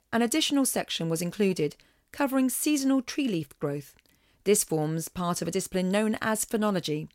an additional section was included covering seasonal tree leaf growth. This forms part of a discipline known as phenology.